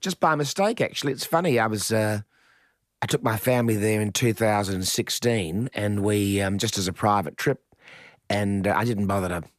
just by mistake. Actually, it's funny. I was. Uh, I took my family there in 2016, and we um, just as a private trip, and uh, I didn't bother to